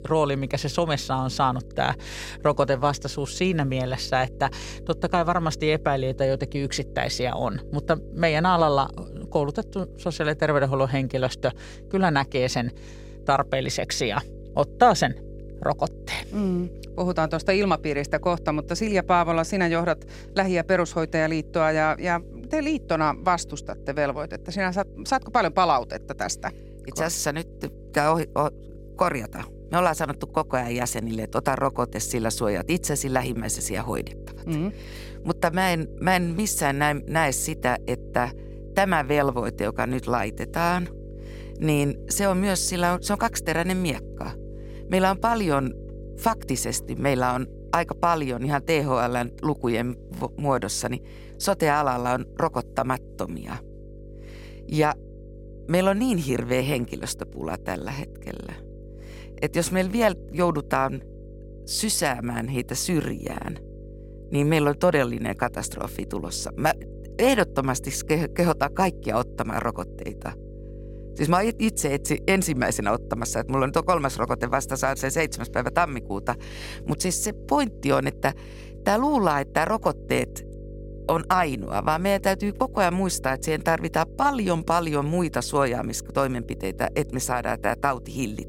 rooli, mikä se somessa on saanut tämä rokotevastaisuus siinä mielessä, että totta kai varmasti epäilijöitä jotenkin yksittäisiä on. Mutta meidän alalla koulutettu sosiaali- ja terveydenhuollon henkilöstö kyllä näkee sen tarpeelliseksi ja ottaa sen rokotteen. Mm. Puhutaan tuosta ilmapiiristä kohta, mutta Silja Paavola, sinä johdat Lähi- ja Perushoitajaliittoa ja, ja te liittona vastustatte velvoitetta. Sinä saatko paljon palautetta tästä? Itse asiassa nyt korjata. Me ollaan sanottu koko ajan jäsenille, että ota rokote, sillä suojat itseesi, ja hoidettava. Mm-hmm. Mutta mä en, mä en missään näe, näe sitä, että tämä velvoite, joka nyt laitetaan, niin se on myös, on, se on kaksiteräinen miekka. Meillä on paljon faktisesti meillä on aika paljon ihan THLn lukujen muodossa, niin sote-alalla on rokottamattomia. Ja meillä on niin hirveä henkilöstöpula tällä hetkellä, että jos meillä vielä joudutaan sysäämään heitä syrjään, niin meillä on todellinen katastrofi tulossa. Mä ehdottomasti kehotan kaikkia ottamaan rokotteita. Siis mä oon itse ensimmäisenä ottamassa, että mulla on nyt on kolmas rokote vasta, se on 7. päivä tammikuuta. Mutta siis se pointti on, että tämä luullaan, että rokotteet, on ainoa, vaan meidän täytyy koko ajan muistaa, että siihen tarvitaan paljon, paljon muita suojaamistoimenpiteitä, että me saadaan tämä tauti